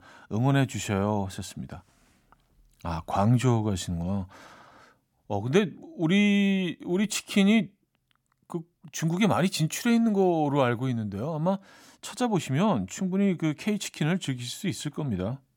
응원해 주셔요 하셨습니다 아, 광주 가시는구나. 그런데 어, 우리, 우리 치킨이 그 중국에 많이 진출해 있는 거로 알고 있는데요. 아마 찾아보시면 충분히 그 K-치킨을 즐길 수 있을 겁니다.